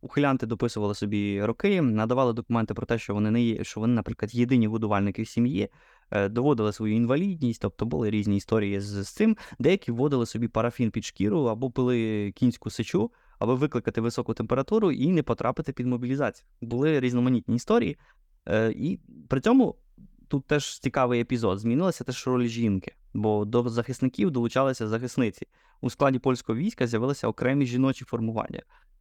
Ухилянти дописували собі роки, надавали документи про те, що вони не є, що вони, наприклад, єдині будувальники в сім'ї. Доводили свою інвалідність, тобто були різні історії з, з цим. Деякі вводили собі парафін під шкіру або пили кінську сечу, аби викликати високу температуру і не потрапити під мобілізацію. Були різноманітні історії, е, і при цьому тут теж цікавий епізод. Змінилася теж роль жінки, бо до захисників долучалися захисниці. У складі польського війська з'явилися окремі жіночі формування,